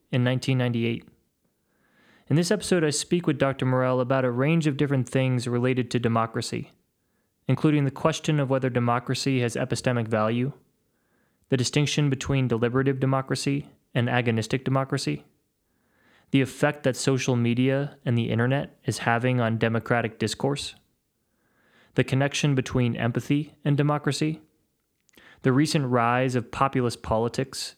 in 1998. In this episode, I speak with Dr. Morell about a range of different things related to democracy, including the question of whether democracy has epistemic value. The distinction between deliberative democracy and agonistic democracy, the effect that social media and the internet is having on democratic discourse, the connection between empathy and democracy, the recent rise of populist politics